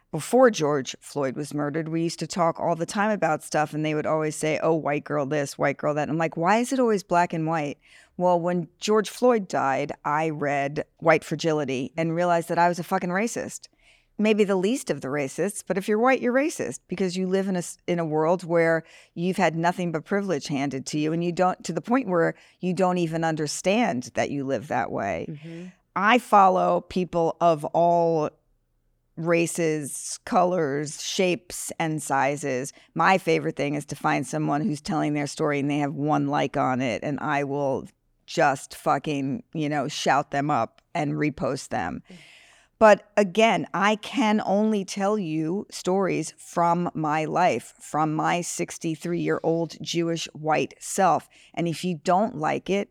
before George Floyd was murdered we used to talk all the time about stuff and they would always say oh white girl this white girl that and I'm like why is it always black and white well when George Floyd died I read white fragility and realized that I was a fucking racist maybe the least of the racists but if you're white you're racist because you live in a in a world where you've had nothing but privilege handed to you and you don't to the point where you don't even understand that you live that way mm-hmm. I follow people of all, Races, colors, shapes, and sizes. My favorite thing is to find someone who's telling their story and they have one like on it, and I will just fucking, you know, shout them up and repost them. Mm-hmm. But again, I can only tell you stories from my life, from my 63 year old Jewish white self. And if you don't like it,